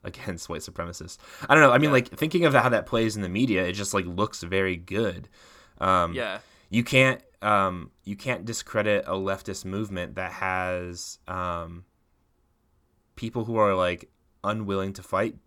Against white supremacists, I don't know. I mean, yeah. like thinking of how that plays in the media, it just like looks very good. Um, yeah, you can't um, you can't discredit a leftist movement that has um, people who are like unwilling to fight